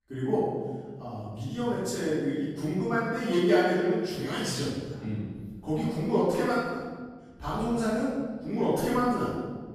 그리고 어, 미디어 매체들이 궁금한데 얘기 안 해주는 중요한 지점입니다. 음. 거기 국물 어떻게 만드나? 방송사는 국물 어떻게 만드나?